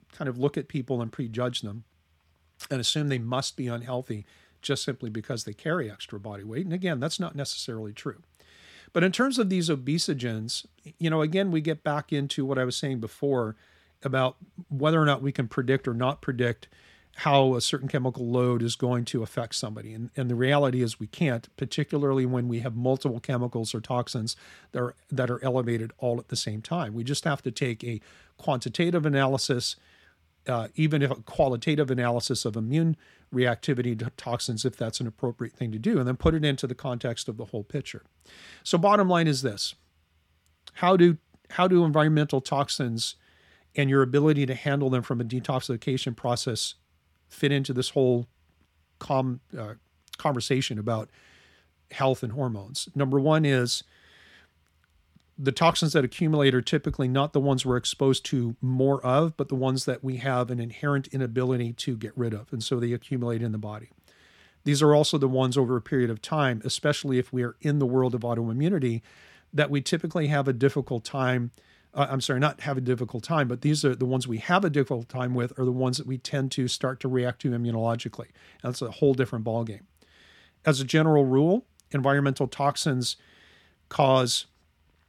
kind of look at people and prejudge them, and assume they must be unhealthy just simply because they carry extra body weight. And again, that's not necessarily true. But in terms of these obesogens, you know, again, we get back into what I was saying before about whether or not we can predict or not predict how a certain chemical load is going to affect somebody and, and the reality is we can't particularly when we have multiple chemicals or toxins that are, that are elevated all at the same time we just have to take a quantitative analysis uh, even if a qualitative analysis of immune reactivity to toxins if that's an appropriate thing to do and then put it into the context of the whole picture so bottom line is this how do how do environmental toxins, and your ability to handle them from a detoxification process fit into this whole com, uh, conversation about health and hormones. Number one is the toxins that accumulate are typically not the ones we're exposed to more of, but the ones that we have an inherent inability to get rid of, and so they accumulate in the body. These are also the ones, over a period of time, especially if we are in the world of autoimmunity, that we typically have a difficult time. I'm sorry, not have a difficult time, but these are the ones we have a difficult time with are the ones that we tend to start to react to immunologically. And that's a whole different ballgame. As a general rule, environmental toxins cause